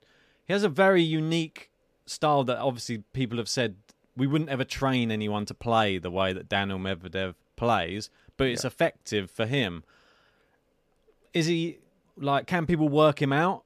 he has a very unique style that obviously people have said we wouldn't ever train anyone to play the way that daniel medvedev plays, but it's yeah. effective for him. is he, like, can people work him out?